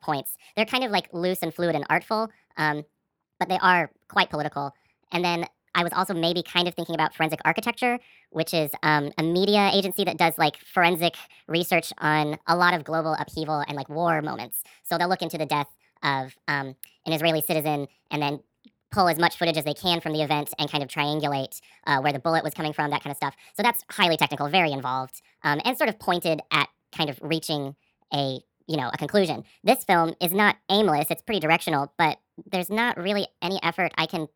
points. They're kind of like loose and fluid and artful, um, but they are quite political. And then I was also maybe kind of thinking about forensic architecture, which is um, a media agency that does like forensic research on a lot of global upheaval and like war moments. So they'll look into the death of. Um, an Israeli citizen, and then pull as much footage as they can from the event, and kind of triangulate uh, where the bullet was coming from, that kind of stuff. So that's highly technical, very involved, um, and sort of pointed at kind of reaching a you know a conclusion. This film is not aimless; it's pretty directional. But there's not really any effort I can